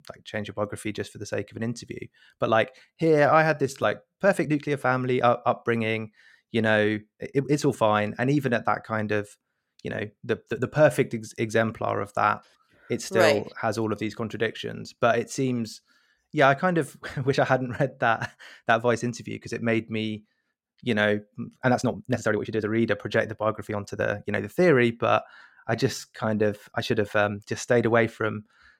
like change your biography just for the sake of an interview, but like here, I had this like perfect nuclear family up- upbringing, you know, it, it's all fine, and even at that kind of, you know, the the, the perfect ex- exemplar of that, it still right. has all of these contradictions, but it seems. Yeah I kind of wish I hadn't read that that voice interview because it made me you know and that's not necessarily what you should do as a reader project the biography onto the you know the theory but I just kind of I should have um, just stayed away from